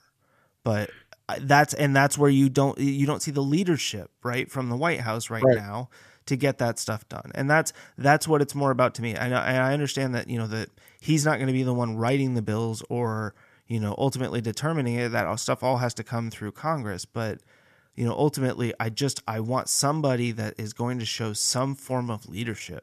but that's and that's where you don't you don't see the leadership right from the White House right, right. now to get that stuff done and that's that's what it's more about to me. And I and I understand that you know that he's not going to be the one writing the bills or you know ultimately determining it. That all, stuff all has to come through Congress. But you know ultimately I just I want somebody that is going to show some form of